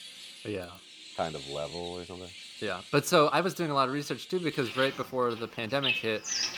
yeah kind of level or something yeah but so i was doing a lot of research too because right before the pandemic hit